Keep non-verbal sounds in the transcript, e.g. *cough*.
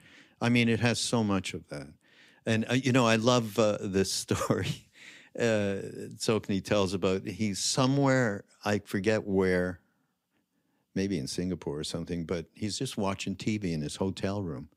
I mean, it has so much of that. And uh, you know, I love uh, this story. *laughs* Uh, so he tells about he's somewhere I forget where, maybe in Singapore or something. But he's just watching TV in his hotel room,